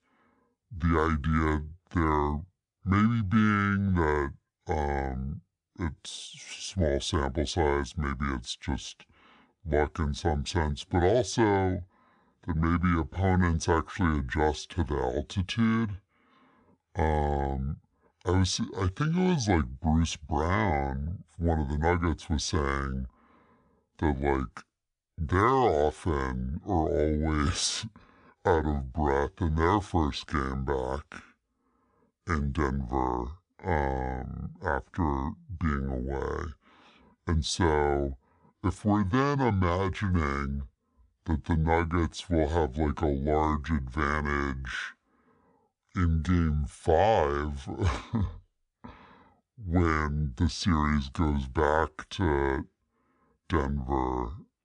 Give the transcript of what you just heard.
the idea there maybe being that um, it's small sample size maybe it's just Luck in some sense, but also that maybe opponents actually adjust to the altitude. Um, I was, I think it was like Bruce Brown, one of the Nuggets, was saying that like they're often or always out of breath in their first game back in Denver um, after being away. And so, if we're then imagining that the Nuggets will have like a large advantage in Game Five when the series goes back to Denver.